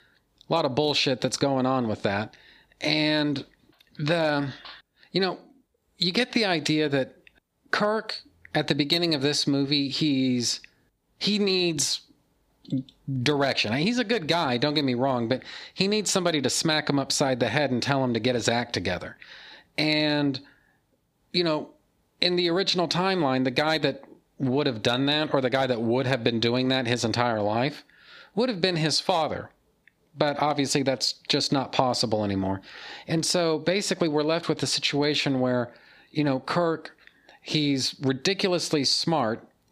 lot of bullshit that's going on with that, and the, you know, you get the idea that Kirk at the beginning of this movie he's he needs direction. He's a good guy. Don't get me wrong, but he needs somebody to smack him upside the head and tell him to get his act together. And, you know, in the original timeline, the guy that would have done that, or the guy that would have been doing that his entire life would have been his father. But obviously, that's just not possible anymore. And so basically, we're left with a situation where, you know, Kirk, he's ridiculously smart